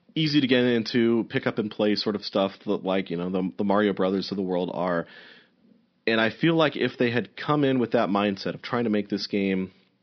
easy to get into, pick up and play sort of stuff that like you know the, the Mario Brothers of the world are. And I feel like if they had come in with that mindset of trying to make this game